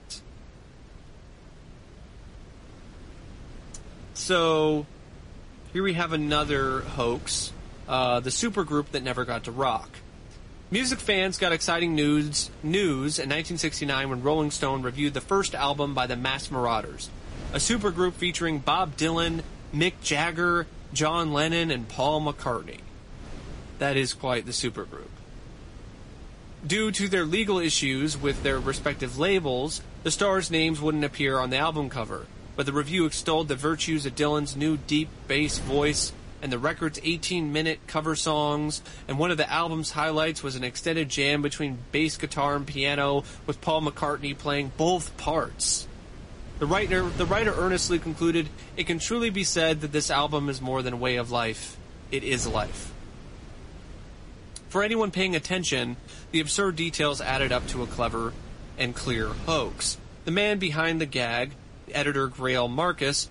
So, here we have another hoax: uh, the supergroup that never got to rock. Music fans got exciting news news in 1969 when Rolling Stone reviewed the first album by the Mass Marauders, a supergroup featuring Bob Dylan, Mick Jagger, John Lennon, and Paul McCartney. That is quite the supergroup. Due to their legal issues with their respective labels, the stars' names wouldn't appear on the album cover, but the review extolled the virtues of Dylan's new deep bass voice. And the record's 18 minute cover songs, and one of the album's highlights was an extended jam between bass, guitar, and piano, with Paul McCartney playing both parts. The writer, the writer earnestly concluded, It can truly be said that this album is more than a way of life, it is life. For anyone paying attention, the absurd details added up to a clever and clear hoax. The man behind the gag, Editor Grail Marcus